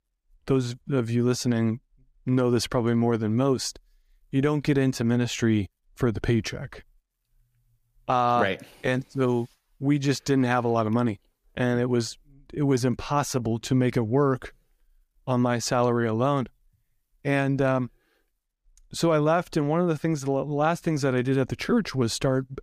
those of you listening know this probably more than most. You don't get into ministry for the paycheck. Uh, right, and so we just didn't have a lot of money, and it was it was impossible to make it work on my salary alone, and um, so I left. And one of the things, the last things that I did at the church was start